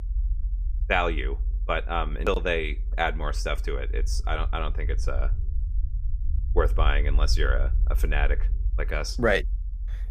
value, but um, until they add more stuff to it, it's I don't I don't think it's a. Uh, worth buying unless you're a, a fanatic like us. Right.